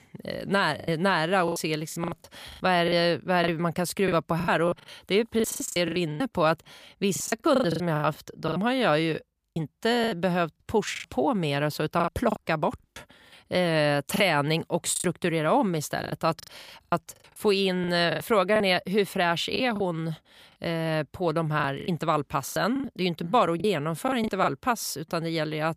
nära och ser liksom att, vad, är det, vad är man kan skruva på här. Och det är precis det du är inne på, att vissa kunder som jag haft, de har haft inte behövt pusha på mer så, utan plocka bort eh, träning och strukturera om istället. att, att få in eh, Frågan är hur fräsch är hon eh, på de här intervallpassen. Det är ju inte bara att genomföra intervallpass utan det gäller ju